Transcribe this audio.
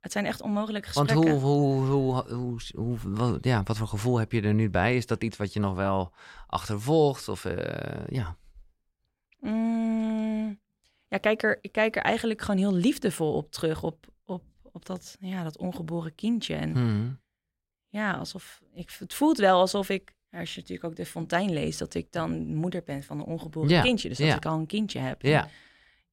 Het zijn echt onmogelijke Want gesprekken. Want hoe, hoe, hoe, hoe, hoe, hoe wat, ja, wat voor gevoel heb je er nu bij? Is dat iets wat je nog wel achtervolgt? Of uh, ja. Mm, ja, kijk er, ik kijk er eigenlijk gewoon heel liefdevol op terug. Op, op, op dat, ja, dat ongeboren kindje. En mm. ja, alsof. Ik, het voelt wel alsof ik. Als je natuurlijk ook de fontein leest, dat ik dan moeder ben van een ongeboren ja, kindje. Dus dat ja. ik al een kindje heb. Ja.